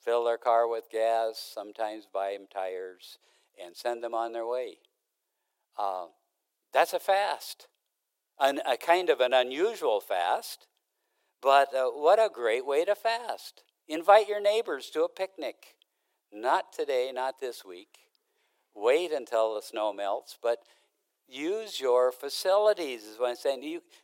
fill their car with gas, sometimes buy them tires, and send them on their way. Uh, that's a fast, an, a kind of an unusual fast, but uh, what a great way to fast! Invite your neighbors to a picnic. Not today, not this week. Wait until the snow melts, but. Use your facilities, is what I'm saying. You,